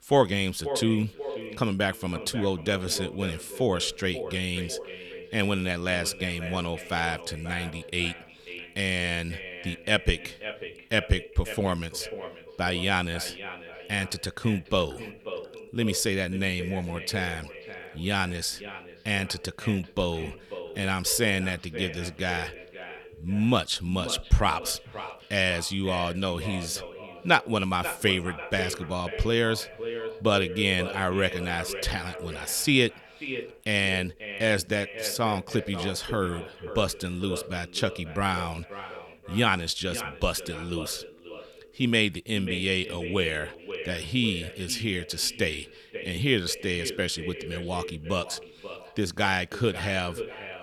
4 games to 2. Coming back from a 2-0 deficit winning four straight games and winning that last game 105 to 98 and the epic, epic performance by Giannis Antetokounmpo. Let me say that name one more time, Giannis Antetokounmpo. And I'm saying that to give this guy much, much props, as you all know, he's not one of my favorite basketball players. But again, I recognize talent when I see it. And as that song clip you just heard, Busting Loose by Chucky Brown, Giannis just busted loose. He made the NBA aware that he is here to stay and here to stay, especially with the Milwaukee Bucks. This guy could have